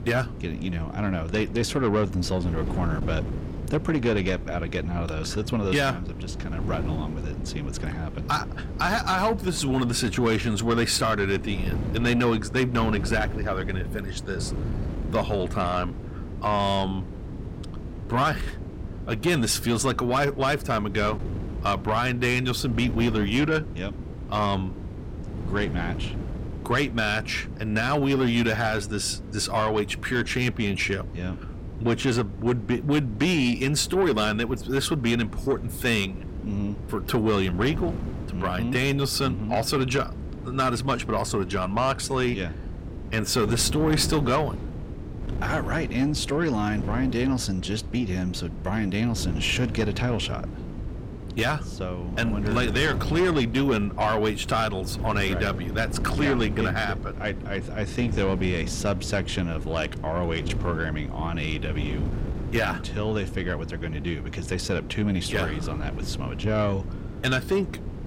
Yeah. Get you know, I don't know. They they sort of rode themselves into a corner, but they're pretty good at get out of getting out of those. So that's one of those yeah. times of just kind of riding along with it and seeing what's going to happen. I, I I hope this is one of the situations where they started at the end and they know they've known exactly how they're going to finish this the whole time. Um Brian Again, this feels like a lifetime ago. Uh Brian Danielson beat Wheeler Yuta. Yep. Um great match great match and now wheeler utah has this this roh pure championship yeah which is a would be would be in storyline that would this would be an important thing mm-hmm. for to william regal to mm-hmm. brian danielson mm-hmm. also to john not as much but also to john moxley yeah and so this story's still going all right in storyline brian danielson just beat him so brian danielson should get a title shot yeah. So, and like they're clearly yeah. doing ROH titles on AEW. Right. That's clearly yeah. going to happen. I, I I think there will be a subsection of like ROH programming on AEW. Yeah. Until they figure out what they're going to do because they set up too many stories yeah. on that with Samoa Joe. And I think,